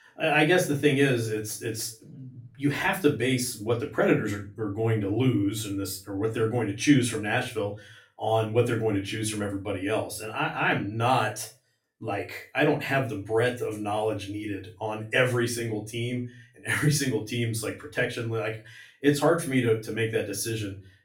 I, I guess the thing is it's it's you have to base what the predators are, are going to lose in this or what they're going to choose from Nashville on what they're going to choose from everybody else, and I, I'm not. Like I don't have the breadth of knowledge needed on every single team and every single team's like protection. Like it's hard for me to to make that decision